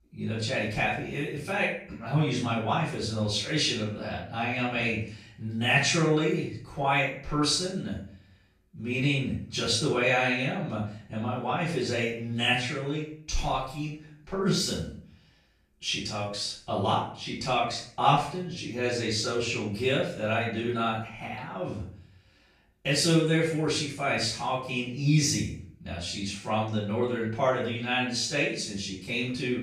you know, chatty cathy. in fact, i'll use my wife as an illustration of that. i am a naturally quiet person, meaning just the way i am, and my wife is a naturally Talking person. She talks a lot. She talks often. She has a social gift that I do not have. And so, therefore, she finds talking easy. Now, she's from the northern part of the United States and she came to